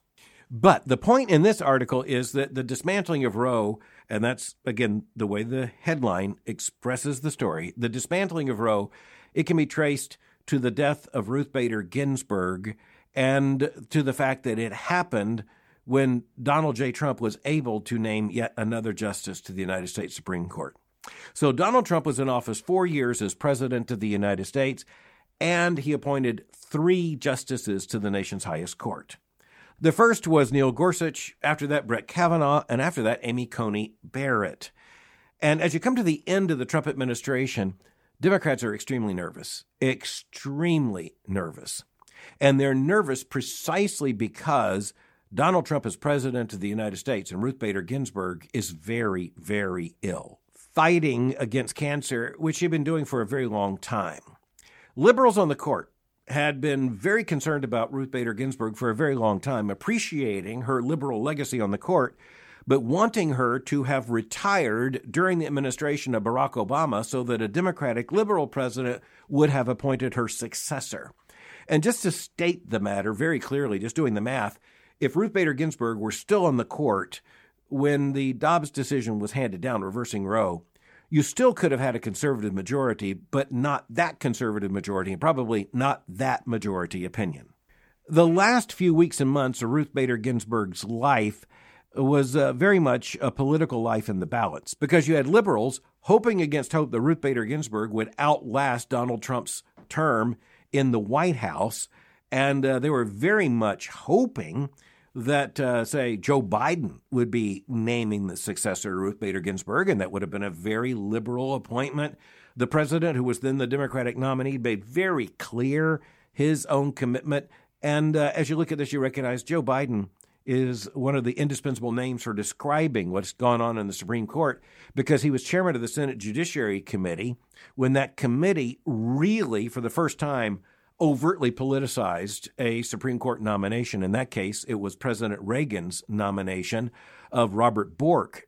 But the point in this article is that the dismantling of Roe, and that's again the way the headline expresses the story the dismantling of Roe, it can be traced to the death of Ruth Bader Ginsburg and to the fact that it happened. When Donald J. Trump was able to name yet another justice to the United States Supreme Court. So, Donald Trump was in office four years as President of the United States, and he appointed three justices to the nation's highest court. The first was Neil Gorsuch, after that, Brett Kavanaugh, and after that, Amy Coney Barrett. And as you come to the end of the Trump administration, Democrats are extremely nervous, extremely nervous. And they're nervous precisely because. Donald Trump is president of the United States, and Ruth Bader Ginsburg is very, very ill, fighting against cancer, which she'd been doing for a very long time. Liberals on the court had been very concerned about Ruth Bader Ginsburg for a very long time, appreciating her liberal legacy on the court, but wanting her to have retired during the administration of Barack Obama so that a Democratic liberal president would have appointed her successor. And just to state the matter very clearly, just doing the math, if Ruth Bader Ginsburg were still on the court when the Dobbs decision was handed down, reversing Roe, you still could have had a conservative majority, but not that conservative majority, and probably not that majority opinion. The last few weeks and months of Ruth Bader Ginsburg's life was uh, very much a political life in the balance because you had liberals hoping against hope that Ruth Bader Ginsburg would outlast Donald Trump's term in the White House, and uh, they were very much hoping. That, uh, say, Joe Biden would be naming the successor to Ruth Bader Ginsburg, and that would have been a very liberal appointment. The president, who was then the Democratic nominee, made very clear his own commitment. And uh, as you look at this, you recognize Joe Biden is one of the indispensable names for describing what's gone on in the Supreme Court because he was chairman of the Senate Judiciary Committee when that committee really, for the first time, Overtly politicized a Supreme Court nomination. In that case, it was President Reagan's nomination of Robert Bork